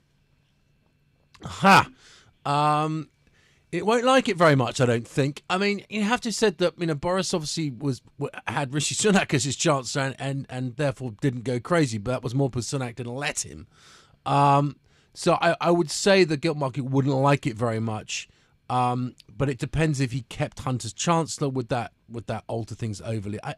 Ha! Um, it won't like it very much, I don't think. I mean, you have to said that you know Boris obviously was had Rishi Sunak as his chance and, and and therefore didn't go crazy, but that was more because Sunak didn't let him. Um, so I, I would say the gilt market wouldn't like it very much. Um, but it depends if he kept hunter's chancellor Would that would that alter things overly. I,